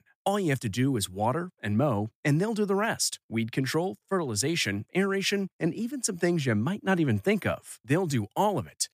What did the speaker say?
All you have to do is water and mow, and they'll do the rest: weed control, fertilization, aeration, and even some things you might not even think of. They'll do all of it,